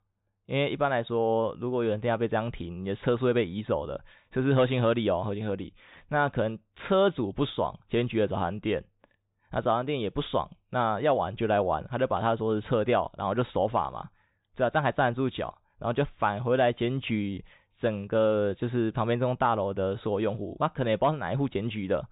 ？因为一般来说，如果有人店家被这样停，你的车是会被移走的，这是合情合理哦，合情合理。那可能车主不爽，检举了早餐店，那早餐店也不爽，那要玩就来玩，他就把他的桌子撤掉，然后就守法嘛，对吧？样还站得住脚，然后就返回来检举整个就是旁边这栋大楼的所有用户，那可能也不知道是哪一户检举的。